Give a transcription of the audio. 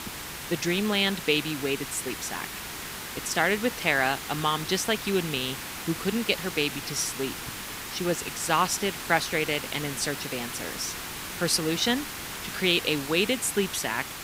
the Dreamland Baby Weighted Sleep Sack. It started with Tara, a mom just like you and me, who couldn't get her baby to sleep. She was exhausted, frustrated, and in search of answers. Her solution? To create a weighted sleep sack